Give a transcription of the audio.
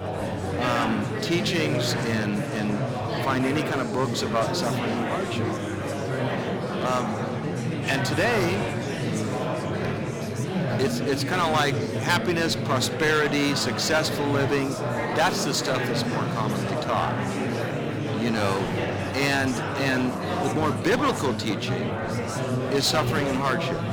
um, teachings and and find any kind of books about suffering and hardship. Um, and today, it's, it's kind of like happiness, prosperity, successful living, that's the stuff that's more commonly taught. you know, and, and the more biblical teaching is suffering and hardship,